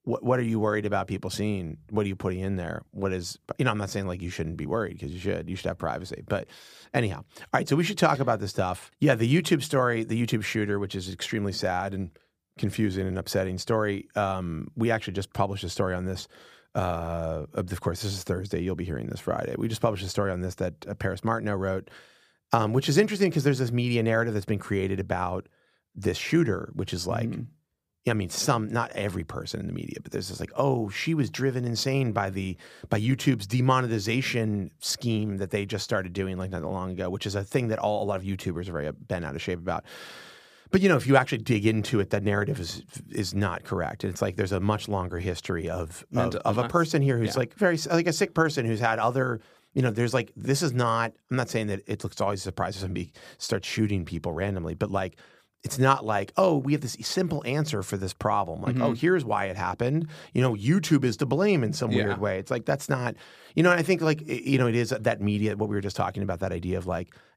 what are you worried about people seeing? What are you putting in there? What is, you know, I'm not saying like you shouldn't be worried because you should. You should have privacy. But anyhow, all right, so we should talk about this stuff. Yeah, the YouTube story, the YouTube shooter, which is extremely sad and confusing and upsetting story. Um, we actually just published a story on this. Uh, of course, this is Thursday. You'll be hearing this Friday. We just published a story on this that uh, Paris Martineau wrote, um, which is interesting because there's this media narrative that's been created about this shooter, which is like, mm-hmm. I mean, some not every person in the media, but there's this like, oh, she was driven insane by the by YouTube's demonetization scheme that they just started doing like not that long ago, which is a thing that all a lot of youtubers have been out of shape about. But you know, if you actually dig into it, that narrative is is not correct. and It's like there's a much longer history of Mental. of, of uh-huh. a person here who's yeah. like very like a sick person who's had other, you know, there's like this is not. I'm not saying that it looks always a surprise and somebody starts shooting people randomly. but like, it's not like, oh, we have this simple answer for this problem. Like, mm-hmm. oh, here's why it happened. You know, YouTube is to blame in some weird yeah. way. It's like that's not. You know, I think like you know, it is that media, what we were just talking about that idea of like